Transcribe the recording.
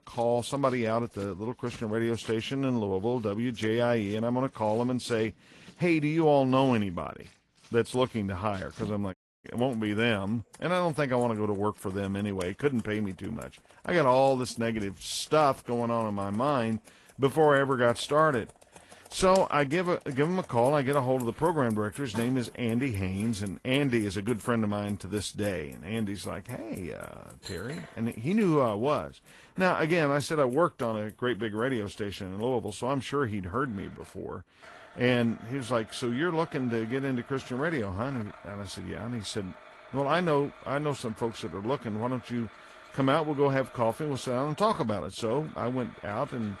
call somebody out at the little christian radio station in louisville w j i e and i'm going to call them and say hey do you all know anybody that's looking to hire because i'm like it won't be them and i don't think i want to go to work for them anyway couldn't pay me too much i got all this negative stuff going on in my mind before i ever got started so i give a give him a call i get a hold of the program director his name is andy haynes and andy is a good friend of mine to this day and andy's like hey uh, terry and he knew who i was now again i said i worked on a great big radio station in louisville so i'm sure he'd heard me before and he was like so you're looking to get into christian radio honey huh? and, and i said yeah and he said well, I know I know some folks that are looking. Why don't you come out? We'll go have coffee, we'll sit down and talk about it. So I went out and